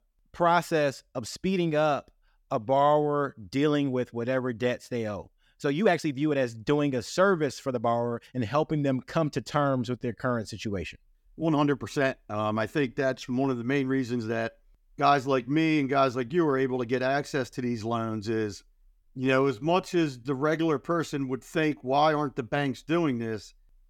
process of speeding up a borrower dealing with whatever debts they owe. So, you actually view it as doing a service for the borrower and helping them come to terms with their current situation. 100%. Um, I think that's one of the main reasons that. Guys like me and guys like you are able to get access to these loans. Is, you know, as much as the regular person would think, why aren't the banks doing this?